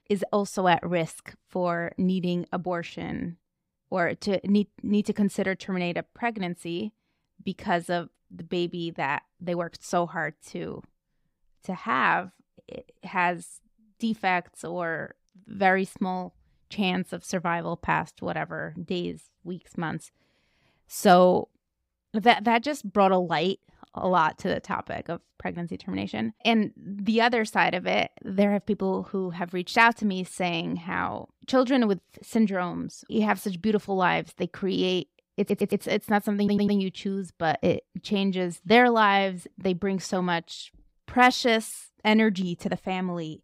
is also at risk for needing abortion or to need, need to consider terminating a pregnancy because of the baby that they worked so hard to to have it has defects or very small. Chance of survival past whatever days, weeks, months, so that that just brought a light a lot to the topic of pregnancy termination, and the other side of it, there have people who have reached out to me saying how children with syndromes you have such beautiful lives, they create it's it's not something you choose, but it changes their lives, they bring so much precious energy to the family,